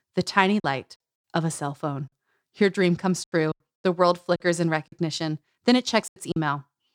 the tiny light of a cell phone. Your dream comes true. The world flickers in recognition. Then it checks its email.